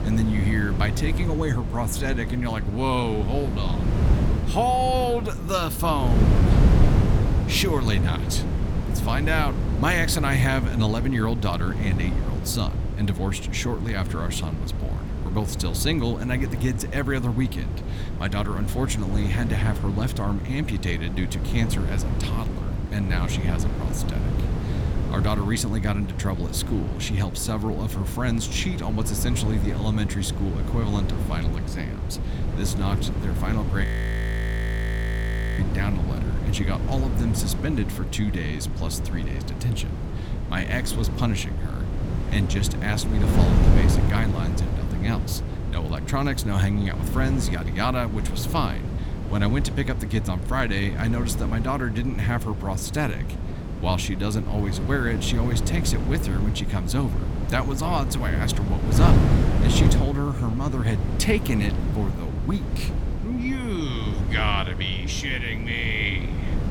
And then you hear by taking away her prosthetic and you're like, "Whoa, hold on. Hold the phone. Surely not." Let's find out. My ex and I have an 11 year old daughter and 8 year old son, and divorced shortly after our son was born. We're both still single, and I get the kids every other weekend. My daughter unfortunately had to have her left arm amputated due to cancer as a toddler, and now she has a prosthetic. Our daughter recently got into trouble at school. She helped several of her friends cheat on what's essentially the elementary school equivalent of final exams. This knocked their final grade down a letter, and she got all of them suspended for two days plus three days' detention. My ex was punishing her and just asked me to follow the basic guidelines, if nothing else no electronics, no hanging out with friends, yada yada, which was fine. When I went to pick up the kids on Friday, I noticed that my daughter didn't have her prosthetic. While she doesn't always wear it, she always takes it with her when she comes over. That was odd, so I asked her what was up, and she told her her mother had taken it for the week. You've gotta be shitting me.